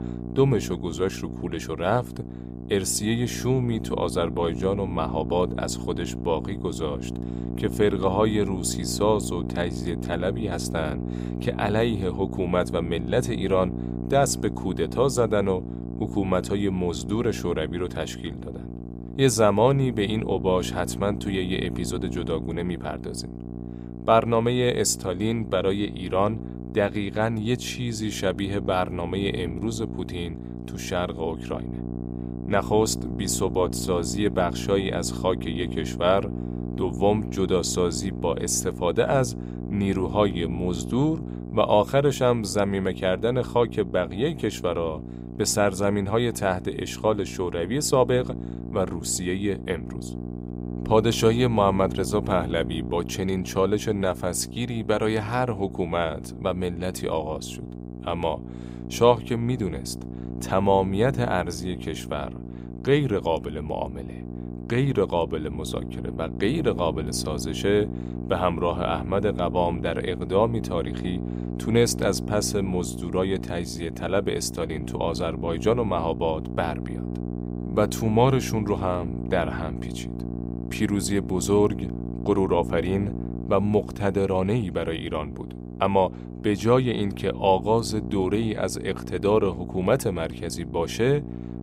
دمش و گذاشت رو کولش و رفت ارسیه شومی تو آذربایجان و مهاباد از خودش باقی گذاشت که فرقه های روسی ساز و تجزیه طلبی هستند که علیه حکومت و ملت ایران دست به کودتا زدن و حکومت های مزدور شوروی رو تشکیل دادند. یه زمانی به این اوباش حتما توی یه اپیزود جداگونه میپردازیم. برنامه استالین برای ایران دقیقا یه چیزی شبیه برنامه امروز پوتین تو شرق اوکراینه. نخست بی ثبات سازی بخشایی از خاک یک کشور، دوم جداسازی با استفاده از نیروهای مزدور و آخرش هم زمیمه کردن خاک بقیه کشورها به سرزمینهای تحت اشغال شوروی سابق و روسیه امروز. پادشاهی محمد رضا پهلوی با چنین چالش نفسگیری برای هر حکومت و ملتی آغاز شد. اما شاه که می دونست تمامیت ارزی کشور غیر قابل معامله، غیر قابل مذاکره و غیر قابل سازشه به همراه احمد قوام در اقدامی تاریخی تونست از پس مزدورای تجزیه طلب استالین تو آذربایجان و مهاباد بر بیاد. و تومارشون رو هم در هم پیچید. پیروزی بزرگ، غرورآفرین و مقتدرانه ای برای ایران بود. اما به جای اینکه آغاز دوره ای از اقتدار حکومت مرکزی باشه،